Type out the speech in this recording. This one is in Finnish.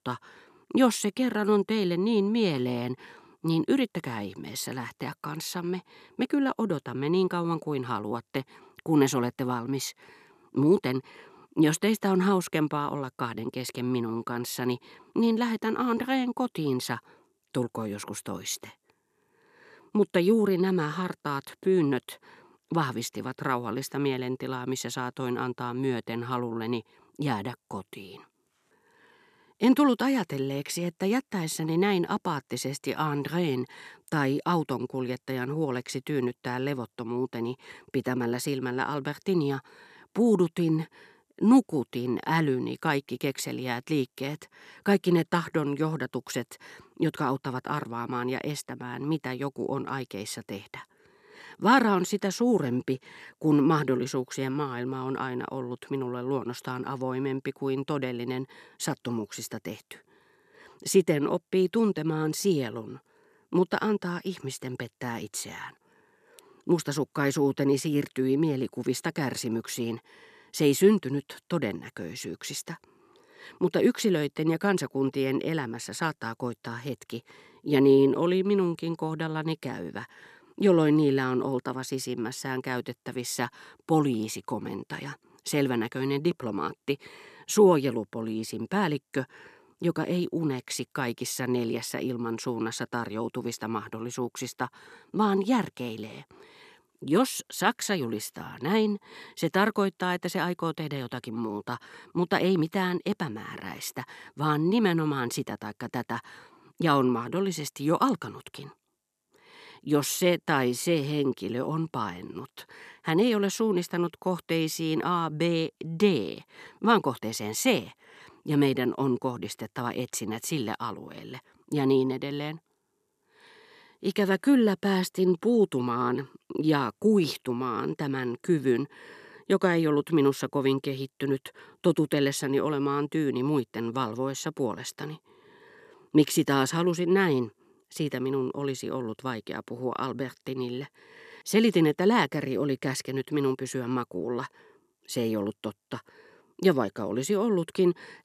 jos se kerran on teille niin mieleen, niin yrittäkää ihmeessä lähteä kanssamme. Me kyllä odotamme niin kauan kuin haluatte, kunnes olette valmis. Muuten, jos teistä on hauskempaa olla kahden kesken minun kanssani, niin lähetän Andreen kotiinsa, tulkoon joskus toiste. Mutta juuri nämä hartaat pyynnöt vahvistivat rauhallista mielentilaa, missä saatoin antaa myöten halulleni jäädä kotiin. En tullut ajatelleeksi, että jättäessäni näin apaattisesti Andreen tai autonkuljettajan huoleksi tyynnyttää levottomuuteni pitämällä silmällä Albertinia, puudutin, nukutin älyni kaikki kekseliäät liikkeet, kaikki ne tahdon johdatukset, jotka auttavat arvaamaan ja estämään, mitä joku on aikeissa tehdä. Vaara on sitä suurempi, kun mahdollisuuksien maailma on aina ollut minulle luonnostaan avoimempi kuin todellinen sattumuksista tehty. Siten oppii tuntemaan sielun, mutta antaa ihmisten pettää itseään. Mustasukkaisuuteni siirtyi mielikuvista kärsimyksiin. Se ei syntynyt todennäköisyyksistä. Mutta yksilöiden ja kansakuntien elämässä saattaa koittaa hetki, ja niin oli minunkin kohdallani käyvä, jolloin niillä on oltava sisimmässään käytettävissä poliisikomentaja, selvänäköinen diplomaatti, suojelupoliisin päällikkö, joka ei uneksi kaikissa neljässä ilman suunnassa tarjoutuvista mahdollisuuksista, vaan järkeilee. Jos Saksa julistaa näin, se tarkoittaa, että se aikoo tehdä jotakin muuta, mutta ei mitään epämääräistä, vaan nimenomaan sitä taikka tätä, ja on mahdollisesti jo alkanutkin. Jos se tai se henkilö on paennut, hän ei ole suunnistanut kohteisiin A, B, D, vaan kohteeseen C, ja meidän on kohdistettava etsinnät sille alueelle, ja niin edelleen. Ikävä kyllä päästin puutumaan ja kuihtumaan tämän kyvyn, joka ei ollut minussa kovin kehittynyt, totutellessani olemaan tyyni muiden valvoessa puolestani. Miksi taas halusin näin? Siitä minun olisi ollut vaikea puhua Albertinille. Selitin, että lääkäri oli käskenyt minun pysyä makuulla. Se ei ollut totta. Ja vaikka olisi ollutkin,